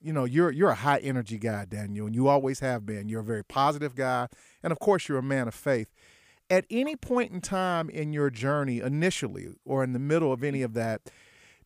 you know you're you're a high energy guy, Daniel, and you always have been. You're a very positive guy, and of course you're a man of faith. At any point in time in your journey, initially or in the middle of any of that,